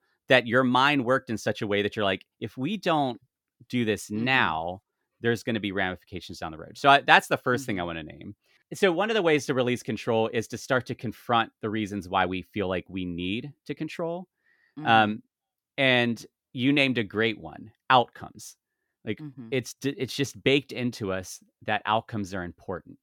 that your mind worked in such a way that you're like, if we don't do this mm-hmm. now. There's gonna be ramifications down the road. So I, that's the first mm-hmm. thing I wanna name. So, one of the ways to release control is to start to confront the reasons why we feel like we need to control. Mm-hmm. Um, and you named a great one outcomes. Like, mm-hmm. it's, it's just baked into us that outcomes are important.